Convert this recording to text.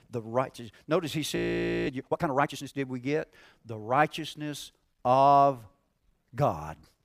the righteousness. Notice he said, What kind of righteousness did we get? The righteousness of God.